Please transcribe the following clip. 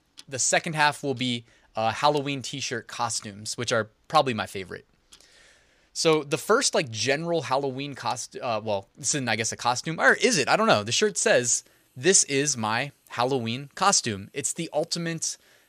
the second half will be uh, halloween t-shirt costumes which are probably my favorite so the first like general halloween costume uh, well this isn't i guess a costume or is it i don't know the shirt says this is my Halloween costume. It's the ultimate.